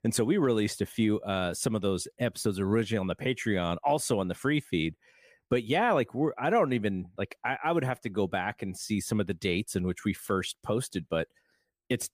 and so we released a few uh some of those episodes originally on the patreon also on the free feed but yeah like we're i don't even like i, I would have to go back and see some of the dates in which we first posted but it's